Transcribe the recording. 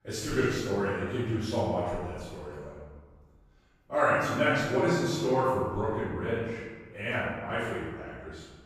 It's too good a story. You can do so much with that storyline. All right, mm-hmm. so next, what is in store for Brooke and Ridge and my favorite actress